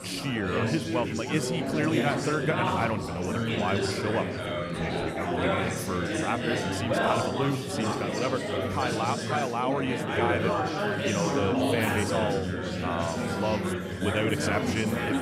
cheer or his welcome, like is he clearly that third guy? And I don't even know whether Kawhi would show up if you were doing a, a reunion for the Raptors. He seems kind of aloof. Seems kind of whatever. Kyle Kyle Lowry is the guy that you know the the fan base all um, loves without exception. It